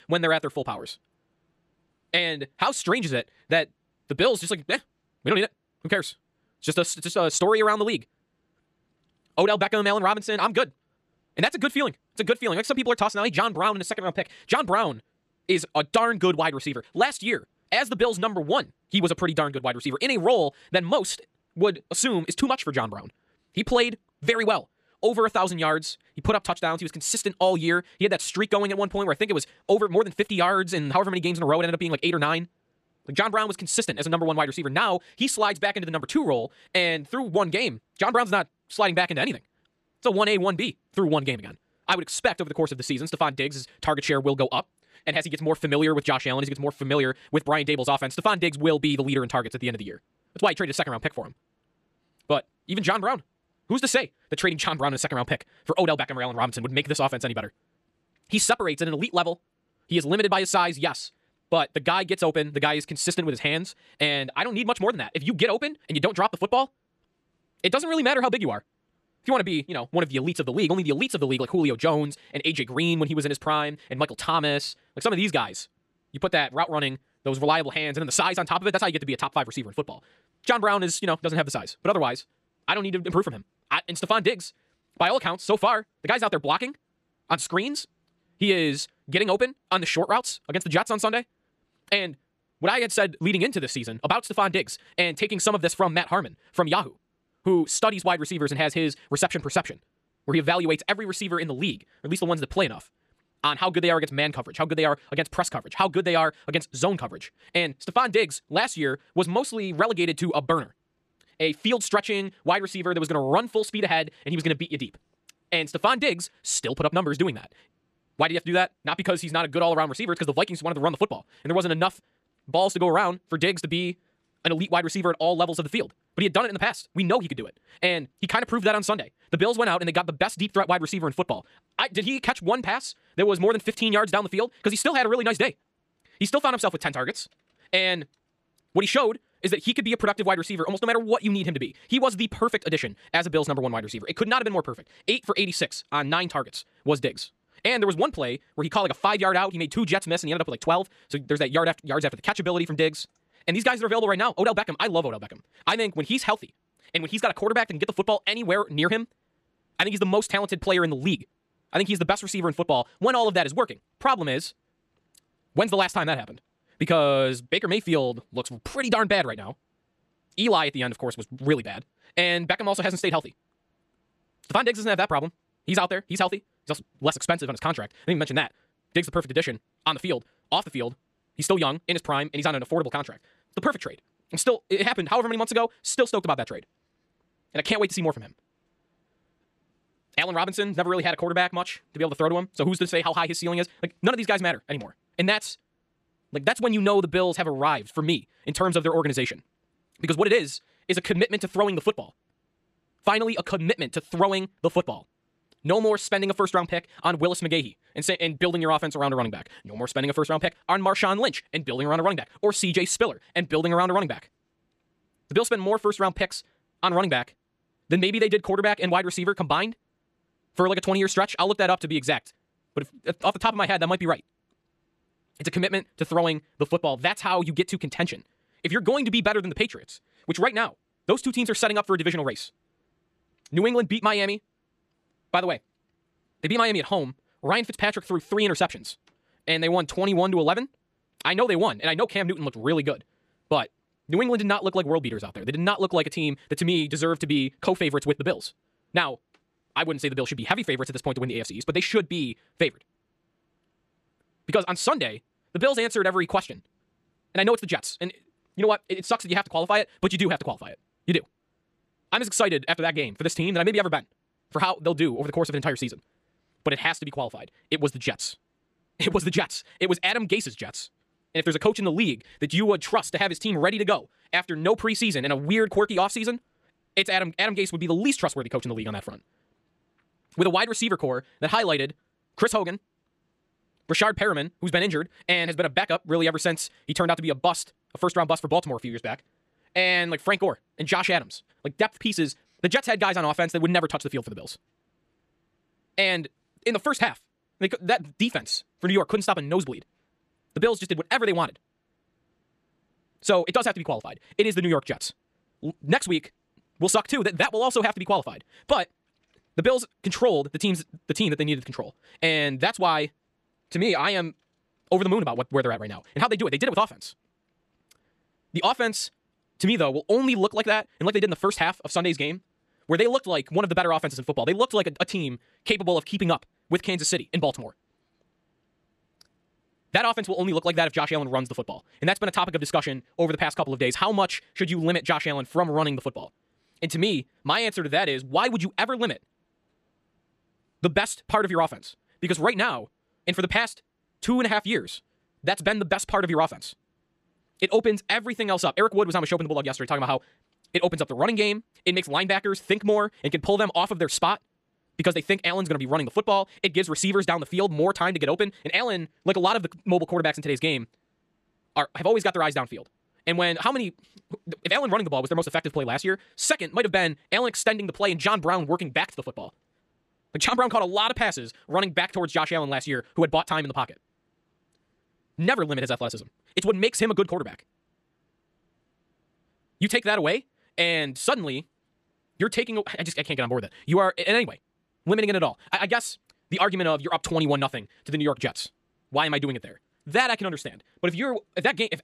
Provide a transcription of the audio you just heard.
when they're at their full powers. And how strange is it that the Bills just like eh, we don't need it. Who cares? It's just a it's just a story around the league. Odell Beckham, Allen Robinson, I'm good, and that's a good feeling. It's a good feeling. Like some people are tossing out, hey, John Brown in a second round pick. John Brown is a darn good wide receiver. Last year, as the Bills' number one. He was a pretty darn good wide receiver in a role that most would assume is too much for John Brown. He played very well, over a thousand yards. He put up touchdowns. He was consistent all year. He had that streak going at one point where I think it was over more than 50 yards in however many games in a row it ended up being like eight or nine. John Brown was consistent as a number one wide receiver. Now he slides back into the number two role. And through one game, John Brown's not sliding back into anything. It's a 1A, 1B through one game again. I would expect over the course of the season, Stephon Diggs' target share will go up. And as he gets more familiar with Josh Allen, as he gets more familiar with Brian Dable's offense, Stephon Diggs will be the leader in targets at the end of the year. That's why he traded a second round pick for him. But even John Brown, who's to say that trading John Brown in a second round pick for Odell Beckham or Allen Robinson would make this offense any better? He separates at an elite level. He is limited by his size, yes. But the guy gets open, the guy is consistent with his hands. And I don't need much more than that. If you get open and you don't drop the football, it doesn't really matter how big you are if you want to be you know one of the elites of the league only the elites of the league like julio jones and aj green when he was in his prime and michael thomas like some of these guys you put that route running those reliable hands and then the size on top of it that's how you get to be a top five receiver in football john brown is you know doesn't have the size but otherwise i don't need to improve from him I, and stefan diggs by all accounts, so far, the guy's out there blocking on screens. He is getting open on the short routes against the Jets on Sunday. And what I had said leading into this season about Stephon Diggs and taking some of this from Matt Harmon from Yahoo, who studies wide receivers and has his reception perception, where he evaluates every receiver in the league, or at least the ones that play enough. On how good they are against man coverage, how good they are against press coverage, how good they are against zone coverage. And Stephon Diggs last year was mostly relegated to a burner, a field stretching wide receiver that was going to run full speed ahead and he was going to beat you deep. And Stephon Diggs still put up numbers doing that. Why did he have to do that? Not because he's not a good all around receiver. It's because the Vikings wanted to run the football. And there wasn't enough balls to go around for Diggs to be an elite wide receiver at all levels of the field. But he had done it in the past. We know he could do it. And he kind of proved that on Sunday. The Bills went out and they got the best deep threat wide receiver in football. I, did he catch one pass that was more than 15 yards down the field? Because he still had a really nice day. He still found himself with 10 targets. And what he showed is that he could be a productive wide receiver almost no matter what you need him to be. He was the perfect addition as a Bills number one wide receiver. It could not have been more perfect. Eight for 86 on nine targets was Diggs. And there was one play where he caught like a five yard out, he made two jets miss, and he ended up with like 12. So there's that yard after yards after the catch ability from Diggs. And these guys that are available right now, Odell Beckham, I love Odell Beckham. I think when he's healthy and when he's got a quarterback that can get the football anywhere near him, I think he's the most talented player in the league. I think he is the best receiver in football when all of that is working. Problem is, when's the last time that happened? Because Baker Mayfield looks pretty darn bad right now. Eli at the end, of course, was really bad. And Beckham also hasn't stayed healthy. Stephon Diggs doesn't have that problem. He's out there. He's healthy. He's also less expensive on his contract. I didn't even mention that. Diggs, the perfect addition on the field, off the field. He's still young, in his prime, and he's on an affordable contract. It's the perfect trade. I'm still, it happened however many months ago, still stoked about that trade. And I can't wait to see more from him. Allen Robinson's never really had a quarterback much to be able to throw to him. So who's to say how high his ceiling is? Like, none of these guys matter anymore. And that's, like, that's when you know the Bills have arrived for me in terms of their organization. Because what it is, is a commitment to throwing the football. Finally, a commitment to throwing the football. No more spending a first-round pick on Willis McGahee. And, say, and building your offense around a running back. No more spending a first-round pick on Marshawn Lynch and building around a running back, or C.J. Spiller and building around a running back. The Bills spent more first-round picks on running back than maybe they did quarterback and wide receiver combined for like a twenty-year stretch. I'll look that up to be exact, but if, if off the top of my head, that might be right. It's a commitment to throwing the football. That's how you get to contention. If you're going to be better than the Patriots, which right now those two teams are setting up for a divisional race. New England beat Miami. By the way, they beat Miami at home. Ryan Fitzpatrick threw three interceptions and they won 21 to 11. I know they won and I know Cam Newton looked really good. But New England did not look like world beaters out there. They did not look like a team that, to me, deserved to be co favorites with the Bills. Now, I wouldn't say the Bills should be heavy favorites at this point to win the AFC East, but they should be favored. Because on Sunday, the Bills answered every question. And I know it's the Jets. And you know what? It sucks that you have to qualify it, but you do have to qualify it. You do i'm as excited after that game for this team that i maybe ever been for how they'll do over the course of an entire season but it has to be qualified it was the jets it was the jets it was adam gase's jets and if there's a coach in the league that you would trust to have his team ready to go after no preseason and a weird quirky offseason it's adam, adam gase would be the least trustworthy coach in the league on that front with a wide receiver core that highlighted Chris Hogan, Brashard Perriman who's been injured and has been a backup really ever since he turned out to be a bust, a first round bust for Baltimore a few years back, and like Frank Gore and Josh Adams, like depth pieces the Jets had guys on offense that would never touch the field for the Bills. And in the first half, they could, that defense for New York couldn't stop a nosebleed. The Bills just did whatever they wanted, so it does have to be qualified. It is the New York Jets. L- next week will suck too. That that will also have to be qualified. But the Bills controlled the teams, the team that they needed to control, and that's why, to me, I am over the moon about what where they're at right now and how they do it they did it with offense the offense to me though will only look like that and like they did in the first half of sunday's game where they looked like one of the better offenses in football they looked like a, a team capable of keeping up with kansas city and baltimore that offense will only look like that if josh allen runs the football and that's been a topic of discussion over the past couple of days. How much should you limit Josh Allen from running the football? And to me, my answer to that is why would you ever limit the best part of your offense? Because right now, and for the past two and a half years, that's been the best part of your offense. It opens everything else up. Eric Wood was on with Show in the Bulldog yesterday talking about how it opens up the running game. It makes linebackers think more and can pull them off of their spot because they think Allen's going to be running the football. It gives receivers down the field more time to get open. And Allen, like a lot of the mobile quarterbacks in today's game, are have always got their eyes downfield. And when how many? If Allen running the ball was their most effective play last year, second might have been Allen extending the play and John Brown working back to the football. Like, John Brown caught a lot of passes running back towards Josh Allen last year, who had bought time in the pocket. Never limit his athleticism. It's what makes him a good quarterback. You take that away, and suddenly. You're taking. A, I just. I can't get on board with it. You are, in any way, limiting it at all. I, I guess the argument of you're up twenty-one, nothing to the New York Jets. Why am I doing it there? That I can understand. But if you're, if that game, if